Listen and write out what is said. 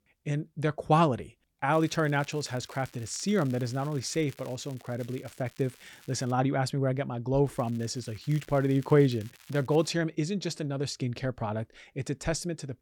and their quality. Alitari Naturals has crafted a serum that is not only safe but also incredibly effective. Listen, a lot of you ask me where I get my glow from. This is a huge part of the equation. Their gold serum isn't just another skincare product; it's a testament to the